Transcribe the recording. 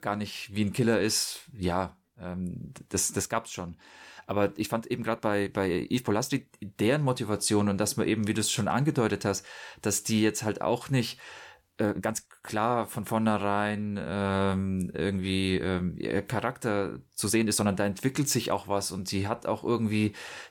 gar nicht wie ein Killer ist, ja, ähm, das, das gab es schon. Aber ich fand eben gerade bei Yves bei Polastri deren Motivation und dass man eben, wie du es schon angedeutet hast, dass die jetzt halt auch nicht äh, ganz klar von vornherein ähm, irgendwie ähm, ihr Charakter zu sehen ist, sondern da entwickelt sich auch was und sie hat auch irgendwie